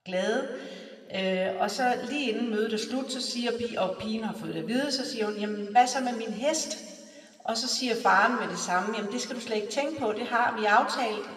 glade. Øh, og så lige inden mødet er slut, så siger pigen, og pigen har fået det at vide, så siger hun, jamen hvad så med min hest? Og så siger faren med det samme, jamen det skal du slet ikke tænke på, det har vi aftalt.